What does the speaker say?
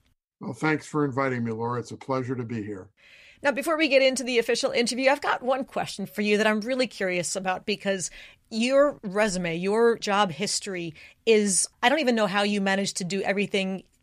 Well, thanks for inviting me, Laura. It's a pleasure to be here. Now, before we get into the official interview, I've got one question for you that I'm really curious about because your resume, your job history is I don't even know how you managed to do everything